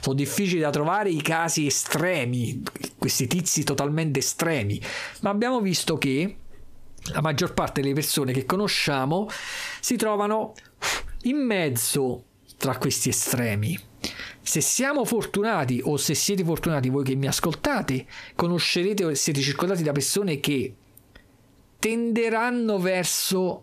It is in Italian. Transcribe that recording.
Sono difficili da trovare i casi estremi, questi tizi totalmente estremi. Ma abbiamo visto che la maggior parte delle persone che conosciamo si trovano in mezzo tra questi estremi se siamo fortunati o se siete fortunati voi che mi ascoltate conoscerete o siete circondati da persone che tenderanno verso